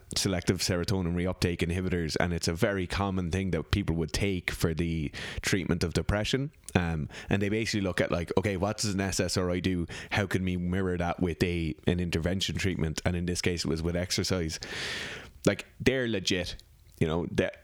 selective serotonin reuptake inhibitors and it's a very common thing that people would take for the treatment of depression um and they basically look at like okay what does an ssri do how can we mirror that with a an intervention treatment and in this case it was with exercise like they're legit you know that